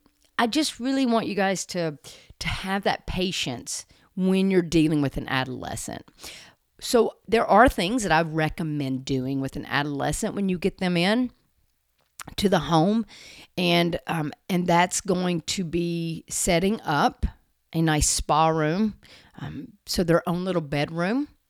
I just really want you guys to to have that patience when you're dealing with an adolescent. So there are things that I recommend doing with an adolescent when you get them in to the home, and um, and that's going to be setting up. A nice spa room, um, so their own little bedroom,